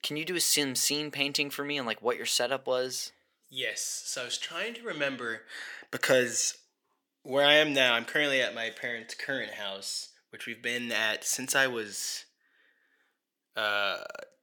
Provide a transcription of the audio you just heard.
can you do a sim scene painting for me and like what your setup was yes so i was trying to remember because where i am now i'm currently at my parents current house which we've been at since i was uh,